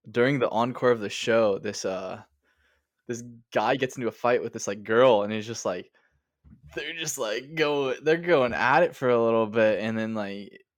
during the encore of the show this uh this guy gets into a fight with this like girl and he's just like they're just like go they're going at it for a little bit and then like